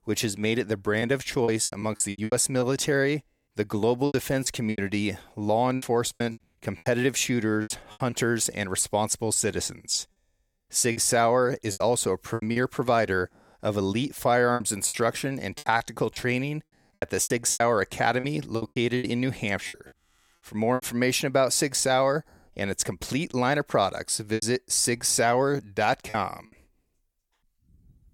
which has made it the brand of choice amongst the U.S. military the global defense community, law enforcement, competitive shooters, hunters and responsible citizens. Sig Sauer is also a premier provider of elite firearms instruction and tactical training at the Sig Sauer Academy located in New Hampshire. For more information about Sig Sauer and its complete line of products, visit sigsauer.com.